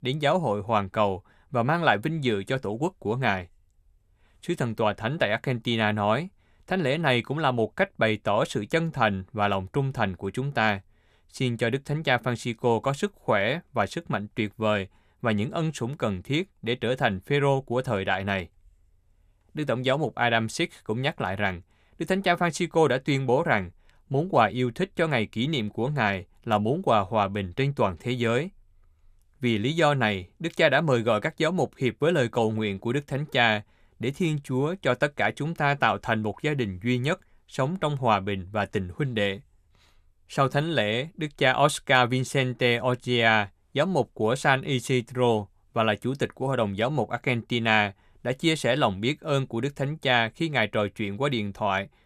đến giáo hội hoàn cầu và mang lại vinh dự cho tổ quốc của Ngài. Sứ thần tòa thánh tại Argentina nói, thánh lễ này cũng là một cách bày tỏ sự chân thành và lòng trung thành của chúng ta. Xin cho Đức Thánh Cha Francisco có sức khỏe và sức mạnh tuyệt vời và những ân sủng cần thiết để trở thành phê của thời đại này. Đức Tổng giáo mục Adam Sik cũng nhắc lại rằng, Đức Thánh Cha Francisco đã tuyên bố rằng, muốn quà yêu thích cho ngày kỷ niệm của Ngài là muốn quà hòa bình trên toàn thế giới. Vì lý do này, Đức Cha đã mời gọi các giáo mục hiệp với lời cầu nguyện của Đức Thánh Cha để Thiên Chúa cho tất cả chúng ta tạo thành một gia đình duy nhất sống trong hòa bình và tình huynh đệ. Sau thánh lễ, Đức Cha Oscar Vicente Ogea, giáo mục của San Isidro và là chủ tịch của Hội đồng Giáo mục Argentina, đã chia sẻ lòng biết ơn của Đức Thánh cha khi ngài trò chuyện qua điện thoại